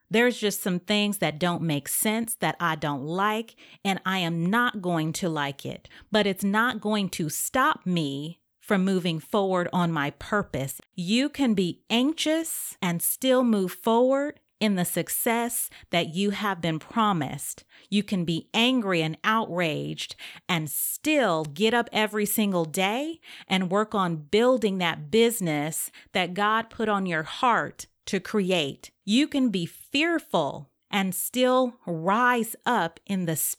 There's just some things that don't make sense that I don't like, and I am not going to like it, but it's not going to stop me from moving forward on my purpose. You can be anxious and still move forward in the success that you have been promised. You can be angry and outraged and still get up every single day and work on building that business that God put on your heart to create. You can be fearful and still rise up in the